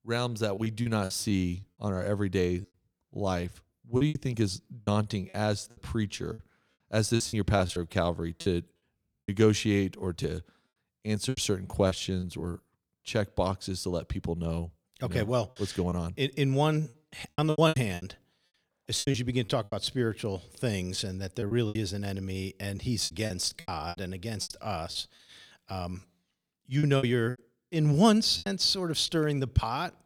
realms that we do not see on our everyday life. What do you think is daunting as the preacher, as the senior pastor of Calvary, to negotiate or to answer certain questions or check boxes to let people know okay know, well what's going on in, in one on the one hand as soon as you begin to talk about spiritual things and that there really is an enemy and he's against god and against us um, you know you're in one sense sort of stirring the pot